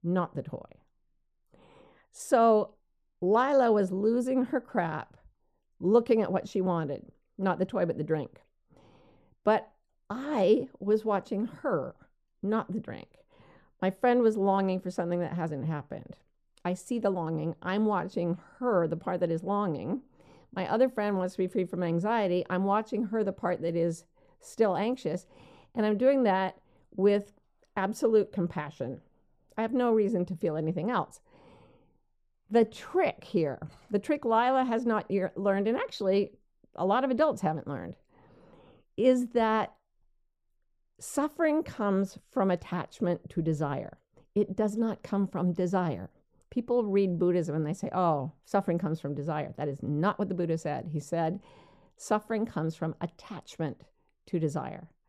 not the toy. So Lila was losing her crap looking at what she wanted, not the toy, but the drink. But I was watching her, not the drink. My friend was longing for something that hasn't happened. I see the longing. I'm watching her, the part that is longing. My other friend wants to be free from anxiety. I'm watching her, the part that is still anxious. And I'm doing that with absolute compassion. I have no reason to feel anything else. The trick here, the trick Lila has not learned, and actually a lot of adults haven't learned, is that. Suffering comes from attachment to desire. It does not come from desire. People read Buddhism and they say, oh, suffering comes from desire. That is not what the Buddha said. He said, suffering comes from attachment to desire.